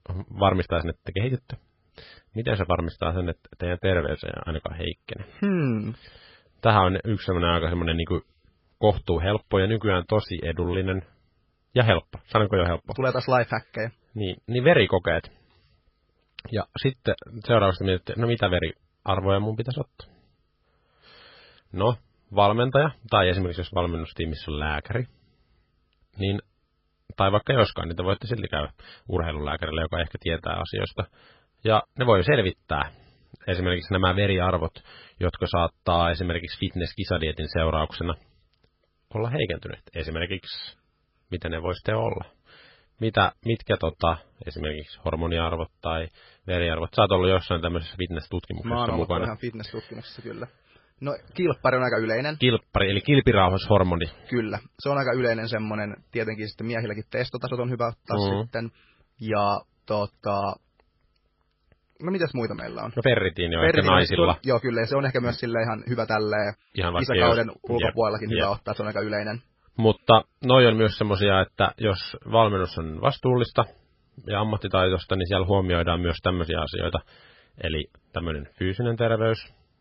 varmistaisi, että miten se varmistaa sen, että teidän terveys ei ainakaan heikkene. Hmm. Tähän on yksi sellainen aika niin kohtuu helppo ja nykyään tosi edullinen ja helppo. Sanonko jo helppo? Tulee taas lifehackeja. Niin, niin, verikokeet. Ja sitten seuraavaksi mietit, no mitä veriarvoja mun pitäisi ottaa? No, valmentaja, tai esimerkiksi jos valmennustiimissä on lääkäri, niin, tai vaikka joskaan, niin voitte silti käydä urheilulääkärille, joka ehkä tietää asioista ja ne voi selvittää esimerkiksi nämä veriarvot, jotka saattaa esimerkiksi fitness seurauksena olla heikentyneet. Esimerkiksi, mitä ne voisi te olla? Mitä, mitkä tota, esimerkiksi hormoniarvot tai veriarvot? saat olla jossain tämmöisessä fitness-tutkimuksessa Mä oon ollut mukana. Mä fitness-tutkimuksessa, kyllä. No, kilppari on aika yleinen. Kilppari, eli kilpirauhashormoni. Kyllä. Se on aika yleinen semmoinen. Tietenkin sitten miehilläkin testotasot on hyvä ottaa mm-hmm. sitten. Ja tota, No mitäs muita meillä on? No ferritiini on ehkä naisilla. On, joo kyllä, ja se on ehkä myös mm. sille ihan hyvä tälleen ihan isäkauden jos, ulkopuolellakin jeep. hyvä ottaa, että se on aika yleinen. Mutta noi on myös semmoisia, että jos valmennus on vastuullista ja ammattitaitoista, niin siellä huomioidaan myös tämmöisiä asioita, eli tämmöinen fyysinen terveys,